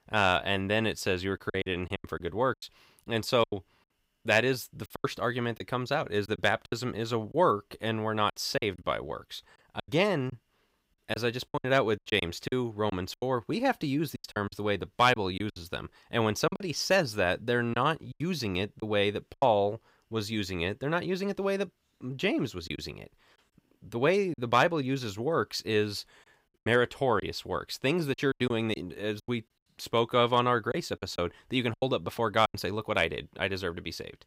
Uh, and then it says you were created in him for good works. And so that is the first argument that comes out is that baptism is a work and we're not saved by works. Again, as I just pointed out with James 2, Romans 4, we have to use these terms the way the Bible uses them. And when somebody says that, they're not using it the way that Paul was using it. They're not using it the way that James was using it. The way the Bible uses works is meritorious works, things that you're doing, that, as we spoke of on our grace episode, that you can hold up before God and say, look what I did. I deserve to be saved.